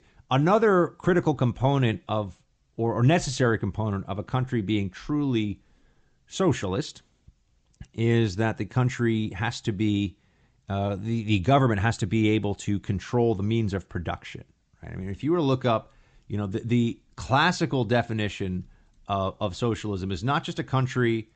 Another critical component of or, or necessary component of a country being truly socialist is that the country has to be uh, the, the government has to be able to control the means of production. I mean, if you were to look up, you know, the, the classical definition of, of socialism is not just a country